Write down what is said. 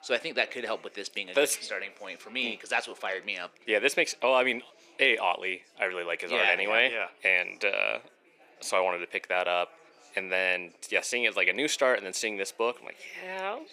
so i think that could help with this being a this, good starting point for me because that's what fired me up yeah this makes oh i mean a otley i really like his yeah, art anyway yeah and uh so i wanted to pick that up and then yeah seeing it as like a new start and then seeing this book i'm like yeah i'll